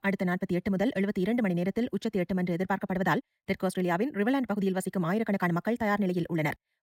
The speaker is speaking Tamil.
அடுத்த நாற்பத்தி எட்டு முதல் எழுபத்தி இரண்டு மணி நேரத்தில் உச்சத்து எட்டு மன்று எதிர்பார்க்கப்படுவதால் தெற்கு ஆஸ்திரேலியாவின் ரிவர்லாண்ட் பகுதியில் வசிக்கும் ஆயிரக்கணக்கான மக்கள் தயார் நிலையில் உள்ளனர்